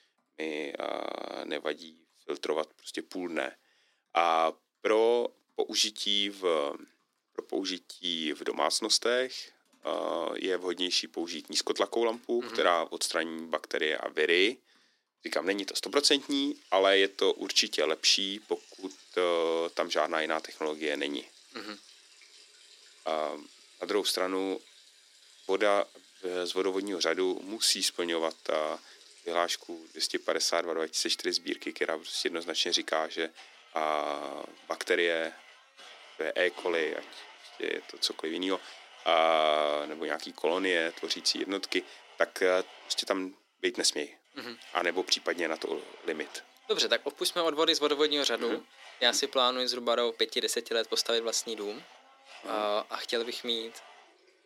mi nevadí filtrovat prostě půlne. A pro použití v pro použití v domácnostech je vhodnější použít nízkotlakou lampu, mm-hmm. která odstraní bakterie a viry. Říkám, není to stoprocentní, ale je to určitě lepší, pokud tam žádná jiná technologie není. Mm-hmm. Na druhou stranu voda z vodovodního řadu musí splňovat vyhlášku 252 2004 sbírky, která jednoznačně říká, že bakterie, ať to je E. coli, ať prostě je to cokoliv jiného, nebo nějaké kolonie, tvořící jednotky, tak prostě tam být nesmí. Mm-hmm. A nebo případně na to limit. Dobře, tak opuštíme od z vodovodního řadu. Mm-hmm. Já si plánuji zhruba do 5-10 let postavit vlastní dům. Uhum. a, chtěl bych mít